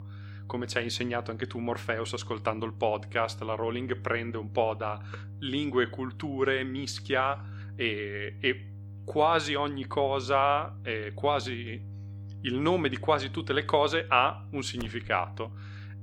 Come ci hai insegnato anche tu, Morfeus, ascoltando il podcast, la Rowling prende un po' da lingue e culture mischia. E, e quasi ogni cosa, e quasi il nome di quasi tutte le cose ha un significato.